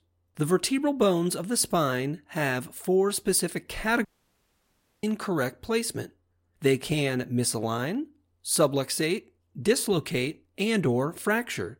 The vertebral bones of the spine have four specific categories incorrect placement. They can misalign, subluxate, dislocate, and or fracture.